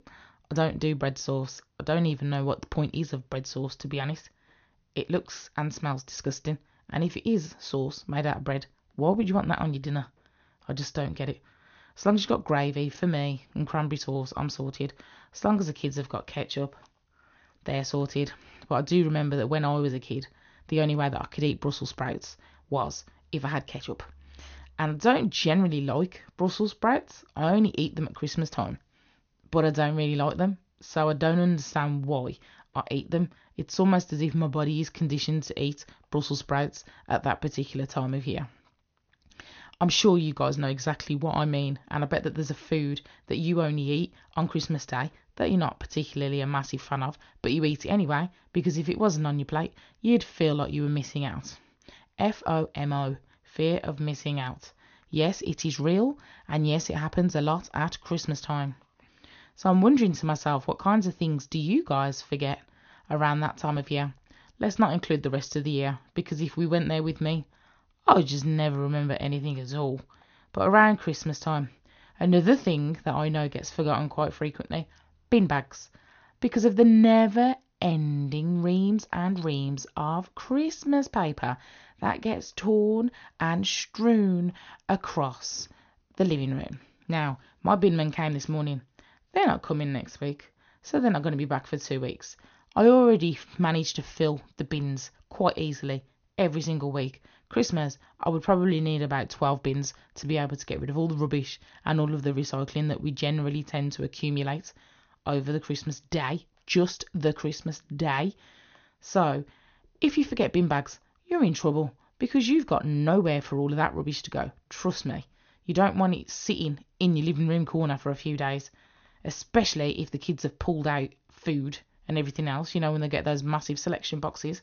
I don't do bread sauce. I don't even know what the point is of bread sauce, to be honest. It looks and smells disgusting. And if it is sauce made out of bread, why would you want that on your dinner? I just don't get it. As long as you've got gravy, for me, and cranberry sauce, I'm sorted. As long as the kids have got ketchup, they're sorted. But I do remember that when I was a kid, the only way that I could eat Brussels sprouts was if I had ketchup. And I don't generally like Brussels sprouts. I only eat them at Christmas time. But I don't really like them. So I don't understand why I eat them. It's almost as if my body is conditioned to eat Brussels sprouts at that particular time of year. I'm sure you guys know exactly what I mean. And I bet that there's a food that you only eat on Christmas Day. That you're not particularly a massive fan of, but you eat it anyway because if it wasn't on your plate, you'd feel like you were missing out. F O M O, fear of missing out. Yes, it is real, and yes, it happens a lot at Christmas time. So I'm wondering to myself, what kinds of things do you guys forget around that time of year? Let's not include the rest of the year because if we went there with me, I would just never remember anything at all. But around Christmas time, another thing that I know gets forgotten quite frequently. Bin bags because of the never ending reams and reams of Christmas paper that gets torn and strewn across the living room. Now, my binmen came this morning, they're not coming next week, so they're not going to be back for two weeks. I already managed to fill the bins quite easily every single week. Christmas, I would probably need about 12 bins to be able to get rid of all the rubbish and all of the recycling that we generally tend to accumulate. Over the Christmas day, just the Christmas day. So, if you forget bin bags, you're in trouble because you've got nowhere for all of that rubbish to go. Trust me, you don't want it sitting in your living room corner for a few days, especially if the kids have pulled out food and everything else. You know, when they get those massive selection boxes,